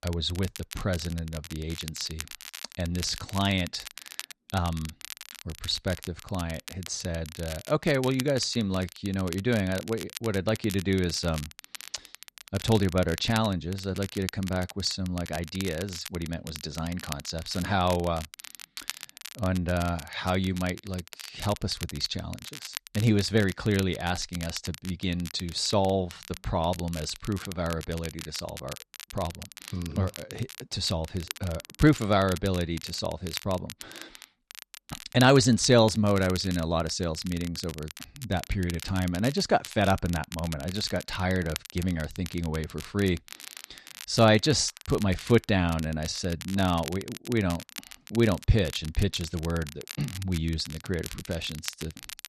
I was with the president of the agency. And this client, um, or prospective client, had said, uh, "Okay, well, you guys seem like you know what you're doing. What what I'd like you to do is..." um, I've told you about our challenges. I'd like you to come back with some like ideas. What he meant was design concepts on how on uh, uh, how you might like help us with these challenges. And he was very clearly asking us to begin to solve the problem as proof of our ability to solve our problem, mm-hmm. or to solve his uh, proof of our ability to solve his problem and i was in sales mode i was in a lot of sales meetings over that period of time and i just got fed up in that moment i just got tired of giving our thinking away for free so i just put my foot down and i said no we we don't we don't pitch and pitch is the word that we use in the creative professions to